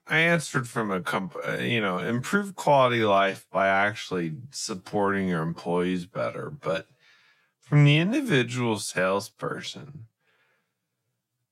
i answered from a company you know improve quality of life by actually supporting your employees better but from the individual salesperson